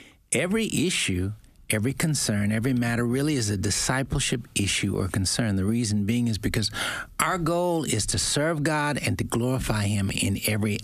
every issue, every concern, every matter really is a discipleship issue or concern. The reason being is because our goal is to serve God and to glorify Him in every